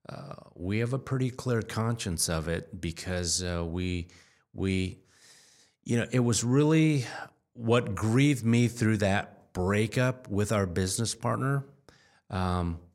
uh, uh, have a pretty clear conscience of it because uh, we, we, you know, it was really what grieved me through that breakup with our business partner. Um,